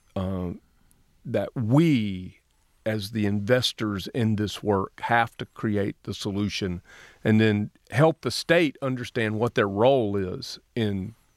uh, that we." As the investors in this work have to create the solution and then help the state understand what their role is in